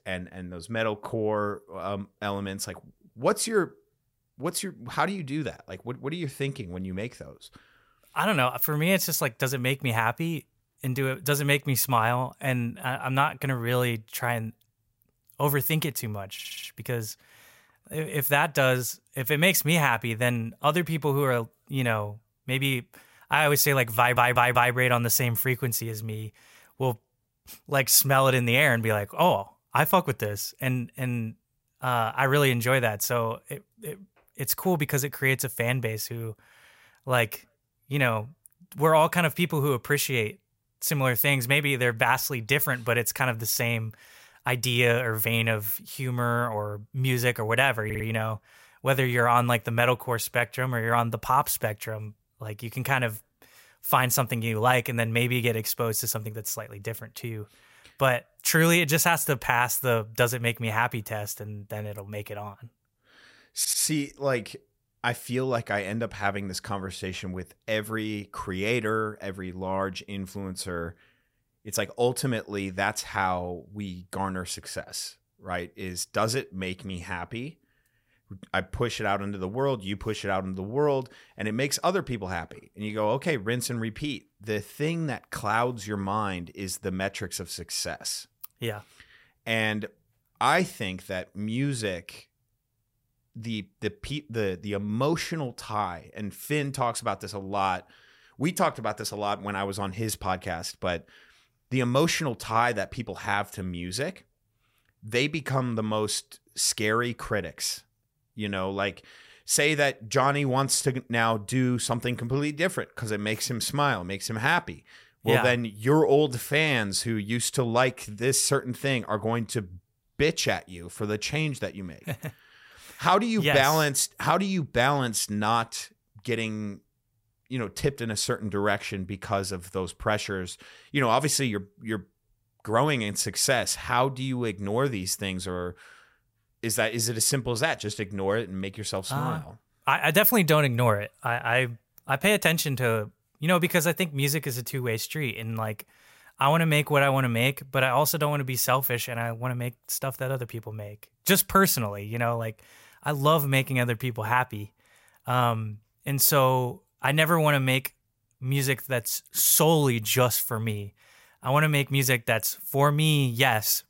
and and those metalcore um, elements like. What's your, what's your, how do you do that? Like, what, what are you thinking when you make those? I don't know. For me, it's just like, does it make me happy and do it? Does it make me smile? And I'm not going to really try and overthink it too much because if that does, if it makes me happy, then other people who are, you know, maybe I always say like vibrate on the same frequency as me will like smell it in the air and be like, Oh, I fuck with this. And, and uh i really enjoy that so it, it it's cool because it creates a fan base who like you know we're all kind of people who appreciate similar things maybe they're vastly different but it's kind of the same idea or vein of humor or music or whatever you know whether you're on like the metalcore spectrum or you're on the pop spectrum like you can kind of find something you like and then maybe get exposed to something that's slightly different too but truly, it just has to pass the does it make me happy test and then it'll make it on. See, like, I feel like I end up having this conversation with every creator, every large influencer. It's like ultimately, that's how we garner success, right? Is does it make me happy? I push it out into the world, you push it out into the world, and it makes other people happy. And you go, okay, rinse and repeat. The thing that clouds your mind is the metrics of success. Yeah. And I think that music the the the the, the emotional tie and Finn talks about this a lot. We talked about this a lot when I was on his podcast, but the emotional tie that people have to music, they become the most scary critics you know like say that johnny wants to now do something completely different cuz it makes him smile makes him happy well yeah. then your old fans who used to like this certain thing are going to bitch at you for the change that you make how do you yes. balance how do you balance not getting you know tipped in a certain direction because of those pressures you know obviously you're you're growing in success how do you ignore these things or is that? Is it as simple as that? Just ignore it and make yourself smile. Uh, I, I definitely don't ignore it. I, I I pay attention to you know because I think music is a two way street, and like I want to make what I want to make, but I also don't want to be selfish, and I want to make stuff that other people make. Just personally, you know, like I love making other people happy, um, and so I never want to make music that's solely just for me. I want to make music that's for me, yes,